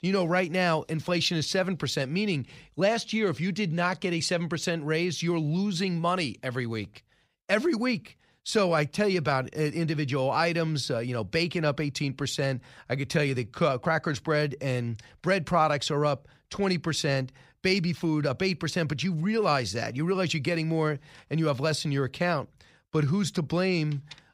You know, right now, inflation is 7%, meaning last year, if you did not get a 7% raise, you're losing money every week. Every week. So I tell you about it, individual items, uh, you know, bacon up 18%. I could tell you the crackers, bread, and bread products are up 20%. Baby food up 8%. But you realize that. You realize you're getting more and you have less in your account. But who's to blame?